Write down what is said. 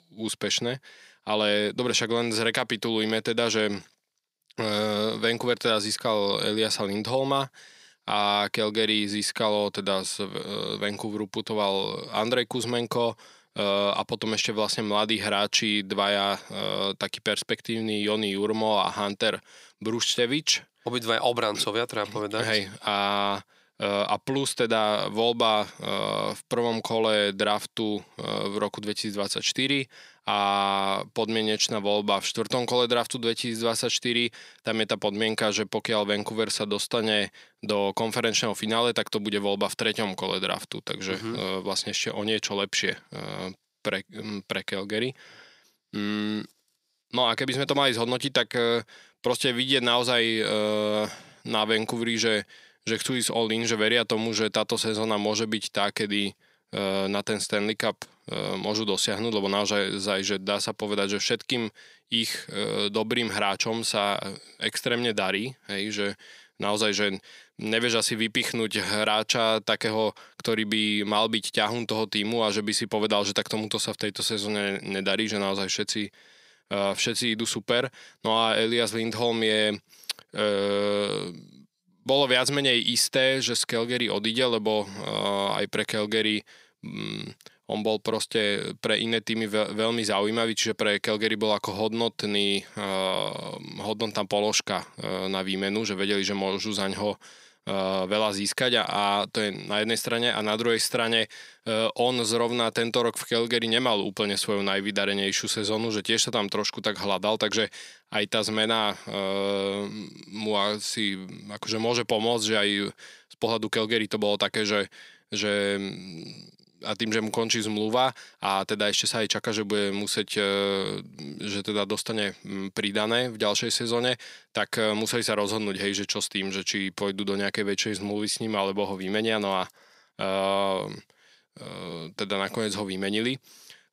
úspešné, ale dobre, však len zrekapitulujme teda, že Vancouver teda získal Eliasa Lindholma a Calgary získalo teda z Vancouveru putoval Andrej Kuzmenko a potom ešte vlastne mladí hráči dvaja taký perspektívny Joni Jurmo a Hunter Bruštevič, Obydvaj obrancovia, treba povedať. Hej. A, a plus teda voľba v prvom kole draftu v roku 2024 a podmienečná voľba v štvrtom kole draftu 2024. Tam je tá podmienka, že pokiaľ Vancouver sa dostane do konferenčného finále, tak to bude voľba v treťom kole draftu. Takže uh-huh. vlastne ešte o niečo lepšie pre, pre Calgary. No a keby sme to mali zhodnotiť, tak Proste vidieť naozaj na Vancouveri, že, že chcú ísť all in, že veria tomu, že táto sezóna môže byť tá, kedy na ten Stanley Cup môžu dosiahnuť, lebo naozaj že dá sa povedať, že všetkým ich dobrým hráčom sa extrémne darí, hej, že naozaj, že nevieš asi vypichnúť hráča takého, ktorý by mal byť toho tímu a že by si povedal, že tak tomuto sa v tejto sezóne nedarí, že naozaj všetci... Uh, všetci idú super. No a Elias Lindholm je... Uh, bolo viac menej isté, že z Kelgery odíde, lebo uh, aj pre Calgary um, on bol proste pre iné týmy veľmi zaujímavý, čiže pre Calgary bol ako hodnotný, uh, hodnotná položka uh, na výmenu, že vedeli, že môžu zaňho. Uh, veľa získať. A, a to je na jednej strane. A na druhej strane uh, on zrovna tento rok v Kelgeri nemal úplne svoju najvydarenejšiu sezónu, že tiež sa tam trošku tak hľadal, takže aj tá zmena uh, mu asi akože môže pomôcť, že aj z pohľadu Kelgeri to bolo také, že. že a tým, že mu končí zmluva a teda ešte sa aj čaká, že bude musieť, že teda dostane pridané v ďalšej sezóne, tak museli sa rozhodnúť, hej, že čo s tým, že či pôjdu do nejakej väčšej zmluvy s ním, alebo ho vymenia, no a uh, uh, teda nakoniec ho vymenili. Uh,